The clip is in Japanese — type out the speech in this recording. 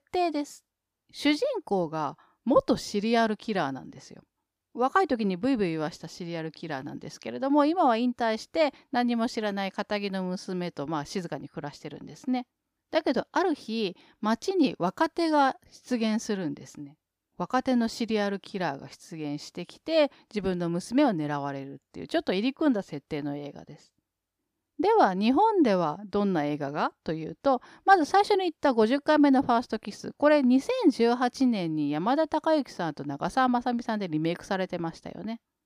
定です主人公が元シリアルキラーなんですよ若い時にブイブイ言わしたシリアルキラーなんですけれども今は引退して何も知らない仇の娘とまあ静かに暮らしてるんですねだけどある日街に若手が出現するんですね若手のシリアルキラーが出現してきて自分の娘を狙われるっていうちょっと入り組んだ設定の映画ですでは、日本ではどんな映画がというと、まず最初に言った50回目のファーストキス。これ2018年に山田孝之さんと長澤まさみさんでリメイクされてましたよね